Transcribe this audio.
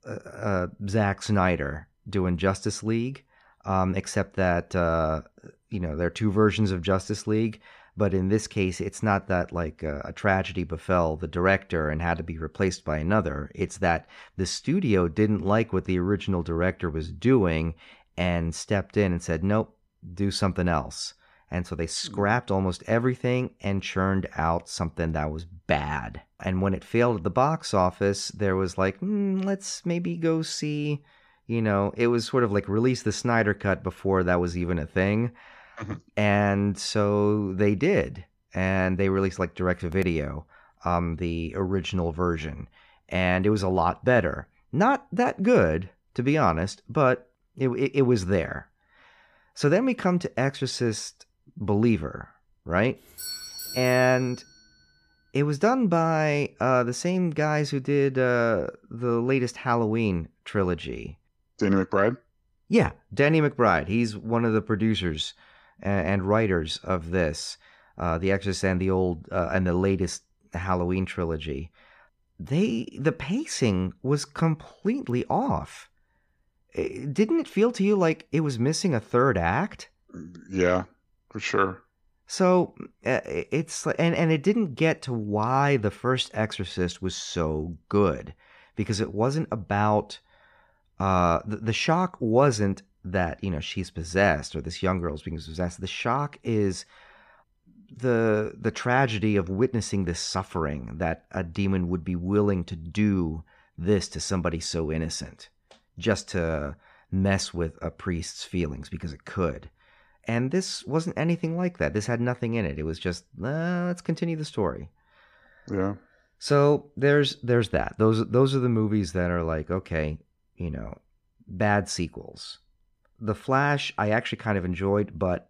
uh, Zack Snyder doing Justice League, um, except that, uh, you know, there are two versions of Justice League. But in this case, it's not that like a tragedy befell the director and had to be replaced by another. It's that the studio didn't like what the original director was doing and stepped in and said, nope, do something else. And so they scrapped almost everything and churned out something that was bad. And when it failed at the box office, there was like, mm, let's maybe go see, you know, it was sort of like release the Snyder cut before that was even a thing. And so they did. And they released, like, direct video on um, the original version. And it was a lot better. Not that good, to be honest, but it, it, it was there. So then we come to Exorcist Believer, right? And it was done by uh, the same guys who did uh, the latest Halloween trilogy Danny McBride? Yeah, Danny McBride. He's one of the producers. And writers of this, uh, The Exorcist and the old uh, and the latest Halloween trilogy, they the pacing was completely off. It, didn't it feel to you like it was missing a third act? Yeah, for sure. So it's and and it didn't get to why the first Exorcist was so good because it wasn't about, uh, the, the shock wasn't that you know she's possessed or this young girl is being possessed the shock is the the tragedy of witnessing this suffering that a demon would be willing to do this to somebody so innocent just to mess with a priest's feelings because it could and this wasn't anything like that this had nothing in it it was just ah, let's continue the story yeah so there's there's that those those are the movies that are like okay you know bad sequels the Flash, I actually kind of enjoyed, but